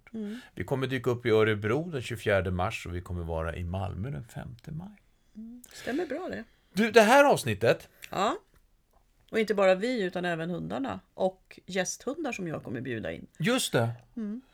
Mm. Vi kommer dyka upp i Örebro den 24 mars och vi kommer vara i Malmö den 5 maj. Mm. Stämmer bra det. Du, det här avsnittet... Ja. Och inte bara vi, utan även hundarna. Och gästhundar som jag kommer bjuda in. Just det. Mm.